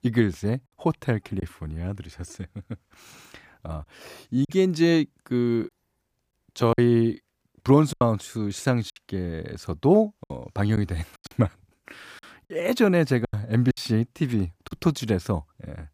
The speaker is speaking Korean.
예, 이글스의 호텔 캘리포니아 들으셨어요. 아, 이게 이제, 그, 저희 브론즈 마운트 시상식에서도, 어, 방영이 됐지만, 예전에 제가 MBC TV 토토즈에서 예.